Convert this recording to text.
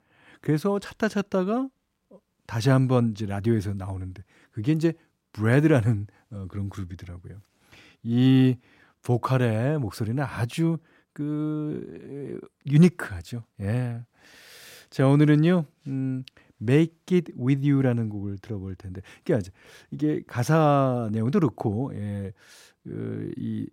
그래서 찾다 찾다가 다시 한번 이제 라디오에서 나오는데 그게 이제 브레드라는 어 그런 그룹이더라고요. 이 보컬의 목소리는 아주 그 유니크하죠. 예. 자, 오늘은요, 음, make it with you 라는 곡을 들어볼 텐데. 이게, 이제, 이게 가사 내용도 그렇고, 예, 그, 이